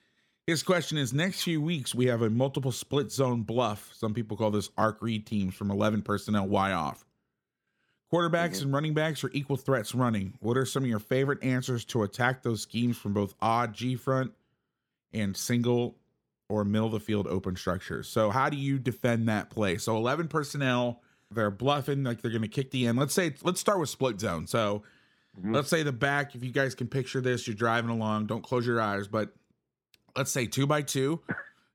His question is: Next few weeks, we have a multiple split zone bluff. Some people call this arc read teams from eleven personnel. Why off quarterbacks yeah. and running backs are equal threats running. What are some of your favorite answers to attack those schemes from both odd G front and single? Or middle of the field open structures. So how do you defend that play? So eleven personnel. They're bluffing like they're going to kick the end. Let's say let's start with split zone. So mm-hmm. let's say the back. If you guys can picture this, you're driving along. Don't close your eyes. But let's say two by two.